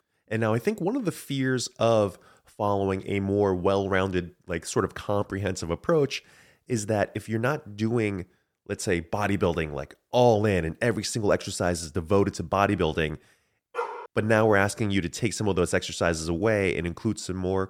And now I think one of the fears of following a more well rounded, like sort of comprehensive approach is that if you're not doing, let's say, bodybuilding like all in and every single exercise is devoted to bodybuilding, but now we're asking you to take some of those exercises away and include some more